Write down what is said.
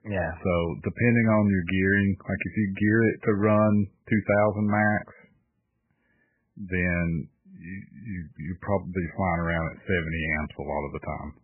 Yeah. So, depending on your gearing, like if you gear it to run 2000 max, then you you probably be flying around at 70 amps a lot of the time.